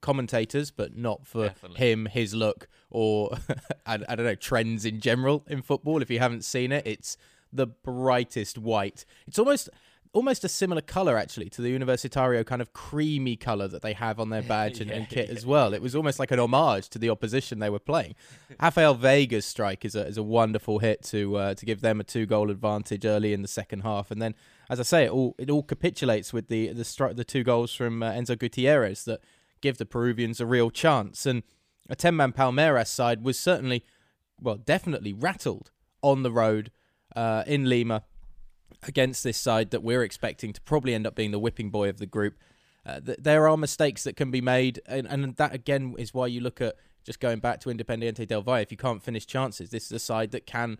commentators but not for Definitely. him his look or I, I don't know trends in general in football if you haven't seen it it's the brightest white it's almost almost a similar color actually to the universitario kind of creamy color that they have on their badge and, yeah, and kit yeah. as well it was almost like an homage to the opposition they were playing rafael vega's strike is a, is a wonderful hit to uh, to give them a two goal advantage early in the second half and then as i say it all, it all capitulates with the, the, stri- the two goals from uh, enzo gutierrez that give the peruvians a real chance and a 10-man palmeiras side was certainly well definitely rattled on the road uh, in lima against this side that we're expecting to probably end up being the whipping boy of the group uh, th- there are mistakes that can be made and, and that again is why you look at just going back to independiente del valle if you can't finish chances this is a side that can